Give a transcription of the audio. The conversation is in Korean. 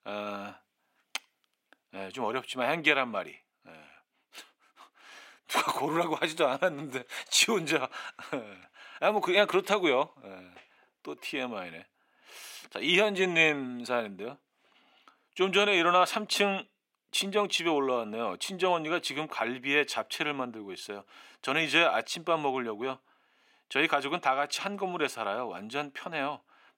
어, 네, 좀 어렵지만 햄 계란말이. 네. 고르라고 하지도 않았는데 지 혼자 아뭐 그냥 그렇다고요 에, 또 tmi네 자 이현진님 사연인데요 좀 전에 일어나 3층 친정집에 올라왔네요 친정언니가 지금 갈비에 잡채를 만들고 있어요 저는 이제 아침밥 먹으려고요 저희 가족은 다 같이 한 건물에 살아요 완전 편해요